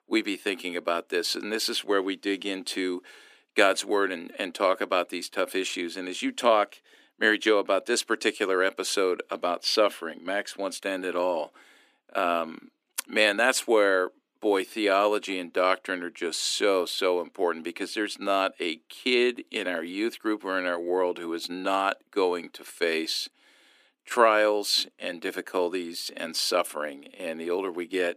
we be thinking about this? And this is where we dig into God's word and, and talk about these tough issues. And as you talk, Mary Jo, about this particular episode about suffering. Max wants to end it all. Um, man, that's where, boy, theology and doctrine are just so, so important because there's not a kid in our youth group or in our world who is not going to face trials and difficulties and suffering. And the older we get,